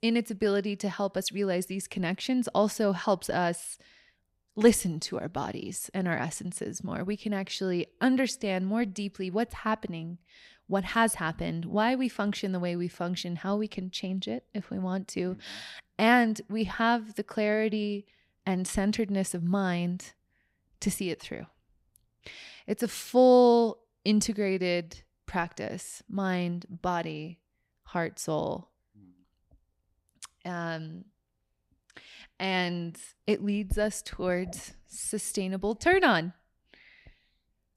in its ability to help us realize these connections, also helps us listen to our bodies and our essences more. We can actually understand more deeply what's happening, what has happened, why we function the way we function, how we can change it if we want to. And we have the clarity and centeredness of mind to see it through. It's a full integrated practice mind, body, heart, soul. Um and it leads us towards sustainable turn on.